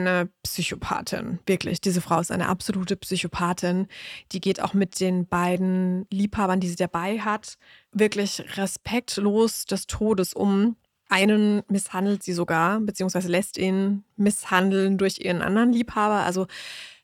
Psychopathin. Wirklich. Diese Frau ist eine absolute Psychopathin. Die geht auch mit den beiden Liebhabern, die sie dabei hat, wirklich respektlos des Todes um. Einen misshandelt sie sogar, beziehungsweise lässt ihn misshandeln durch ihren anderen Liebhaber. Also.